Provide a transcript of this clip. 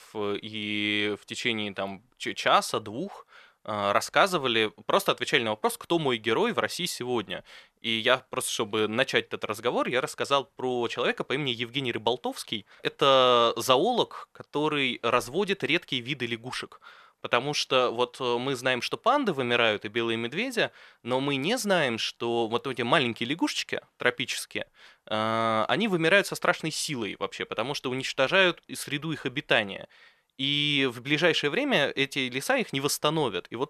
и в течение там, часа, двух рассказывали, просто отвечали на вопрос, кто мой герой в России сегодня. И я просто, чтобы начать этот разговор, я рассказал про человека по имени Евгений Рыболтовский. Это зоолог, который разводит редкие виды лягушек. Потому что вот мы знаем, что панды вымирают и белые медведи, но мы не знаем, что вот эти маленькие лягушечки тропические, они вымирают со страшной силой вообще, потому что уничтожают среду их обитания. И в ближайшее время эти леса их не восстановят. И